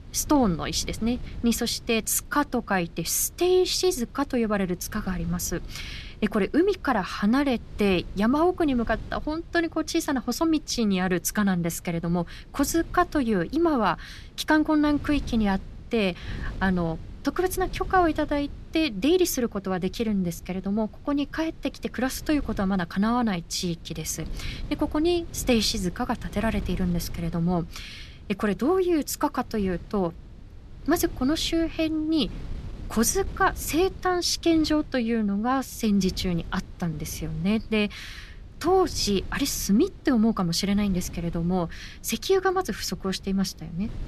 ストーンの石ですね。にそして「塚」と書いてステイシズカと呼ばれる塚がありますこれ海から離れて山奥に向かった本当にこう小さな細道にある塚なんですけれども小塚という今は帰還困難区域にあってあの特別な許可をいただいてで出入りすることはできるんですけれども、ここに帰ってきて暮らすということはまだ叶わない地域です。で、ここにステイ静かが建てられているんですけれども、これどういうつかかというと、まずこの周辺に小塚生誕試験場というのが戦時中にあったんですよね。で。当時、あれ炭って思うかもしれないんですけれども、石油がまず不足をしていましたよね。